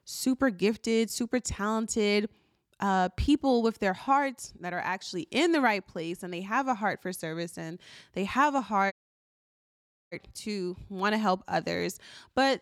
super gifted super talented uh, people with their hearts that are actually in the right place and they have a heart for service and they have a heart to want to help others but